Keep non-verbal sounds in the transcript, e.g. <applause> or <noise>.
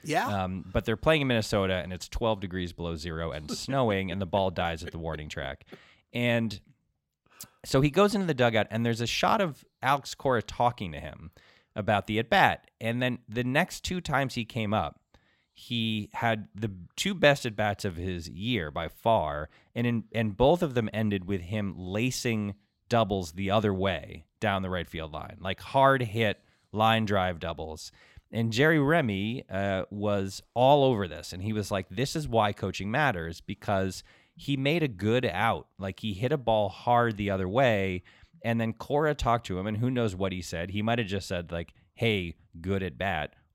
Yeah. Um, but they're playing in Minnesota, and it's 12 degrees below zero and snowing, <laughs> and the ball dies at the warning track. And so he goes into the dugout, and there's a shot of Alex Cora talking to him about the at bat. And then the next two times he came up, he had the two best at bats of his year by far, and in, and both of them ended with him lacing doubles the other way. Down the right field line, like hard hit line drive doubles, and Jerry Remy uh, was all over this, and he was like, "This is why coaching matters," because he made a good out, like he hit a ball hard the other way, and then Cora talked to him, and who knows what he said. He might have just said like, "Hey, good at bat,"